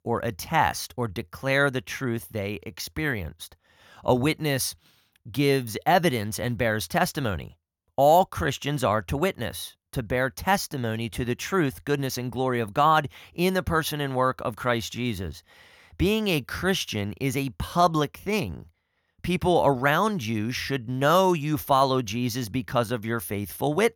or attest or declare the truth they experienced. A witness gives evidence and bears testimony. All Christians are to witness, to bear testimony to the truth, goodness, and glory of God in the person and work of Christ Jesus. Being a Christian is a public thing. People around you should know you follow Jesus because of your faithful